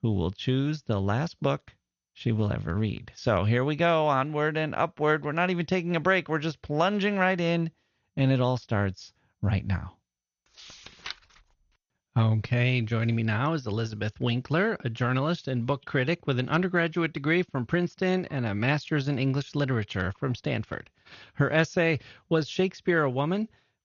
will choose the last book she will ever read? So here we go onward and upward. We're not even taking a break. We're just plunging right in, and it all starts right now. Okay, joining me now is Elizabeth Winkler, a journalist and book critic with an undergraduate degree from Princeton and a master's in English literature from Stanford. Her essay, Was Shakespeare a Woman?,